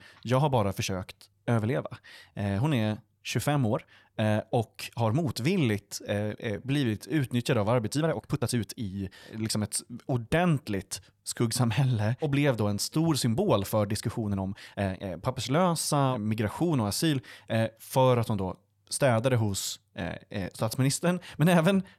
jag har bara försökt överleva. Hon är 25 år och har motvilligt blivit utnyttjad av arbetsgivare och puttats ut i liksom ett ordentligt skuggsamhälle och blev då en stor symbol för diskussionen om papperslösa, migration och asyl för att de då städade hos statsministern men även